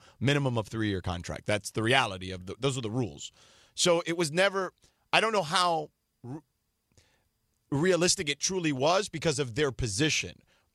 minimum of 3-year contract. That's the reality of the, those are the rules. So it was never I don't know how Realistic, it truly was because of their position.